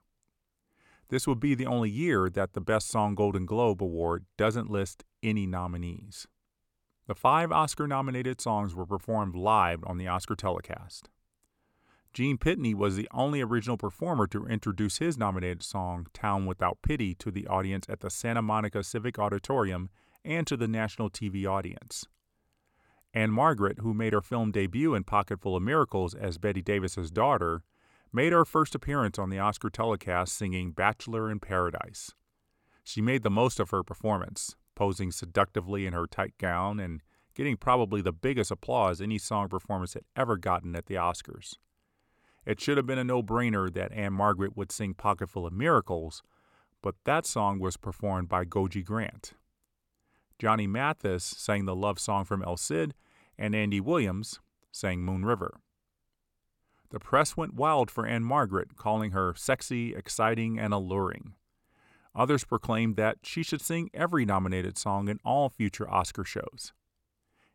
This would be the only year that the Best Song Golden Globe Award doesn't list any nominees. The five Oscar nominated songs were performed live on the Oscar telecast. Gene Pitney was the only original performer to introduce his nominated song Town Without Pity to the audience at the Santa Monica Civic Auditorium and to the national TV audience. Ann Margaret, who made her film debut in Pocketful of Miracles as Betty Davis's daughter, made her first appearance on the Oscar telecast singing Bachelor in Paradise. She made the most of her performance, posing seductively in her tight gown and getting probably the biggest applause any song performance had ever gotten at the Oscars. It should have been a no-brainer that Ann-Margaret would sing Pocketful of Miracles, but that song was performed by Goji Grant. Johnny Mathis sang the love song from El Cid, and Andy Williams sang Moon River. The press went wild for Ann-Margaret, calling her sexy, exciting, and alluring. Others proclaimed that she should sing every nominated song in all future Oscar shows.